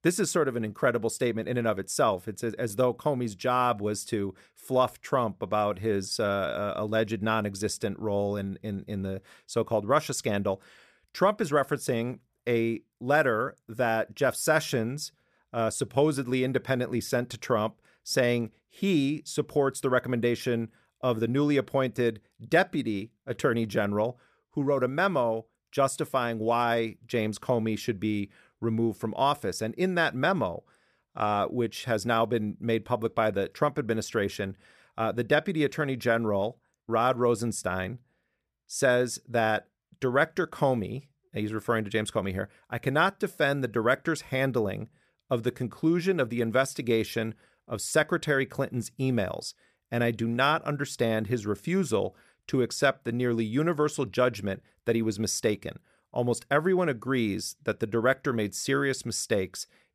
This is sort of an incredible statement in and of itself. It's as though Comey's job was to fluff Trump about his uh, alleged non existent role in, in, in the so called Russia scandal. Trump is referencing a letter that Jeff Sessions uh, supposedly independently sent to Trump, saying he supports the recommendation of the newly appointed deputy attorney general, who wrote a memo justifying why James Comey should be removed from office. And in that memo, uh, which has now been made public by the Trump administration, uh, the deputy attorney general, Rod Rosenstein, says that. Director Comey, he's referring to James Comey here. I cannot defend the director's handling of the conclusion of the investigation of Secretary Clinton's emails, and I do not understand his refusal to accept the nearly universal judgment that he was mistaken. Almost everyone agrees that the director made serious mistakes.